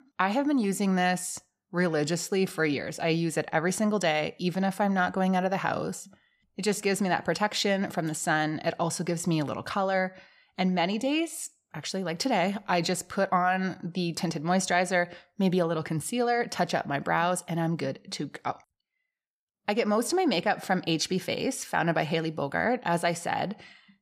I have been using this religiously for years. I use it every single day, even if I'm not going out of the house. It just gives me that protection from the sun. It also gives me a little color. And many days, actually, like today, I just put on the tinted moisturizer, maybe a little concealer, touch up my brows, and I'm good to go. I get most of my makeup from HB Face, founded by Hailey Bogart, as I said.